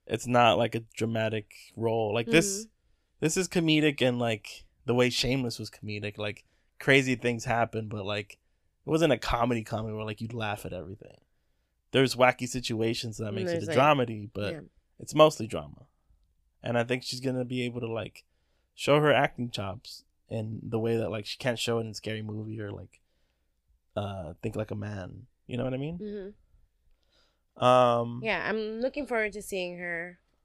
It's not like a dramatic role. Like mm-hmm. this this is comedic and like the way shameless was comedic, like crazy things happen but like it wasn't a comedy comedy where like you'd laugh at everything. There's wacky situations so that makes it a like, dramedy, but yeah. it's mostly drama. And I think she's going to be able to like Show her acting chops in the way that like she can't show it in a scary movie or like, uh, think like a man. You know what I mean? Mm-hmm. Um. Yeah, I'm looking forward to seeing her